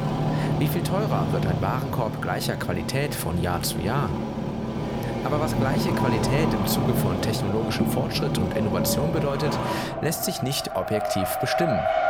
Wie viel teurer wird ein Warenkorb gleicher Qualität von Jahr zu Jahr? Aber was gleiche Qualität im Zuge von technologischem Fortschritt und Innovation bedeutet, lässt sich nicht objektiv bestimmen.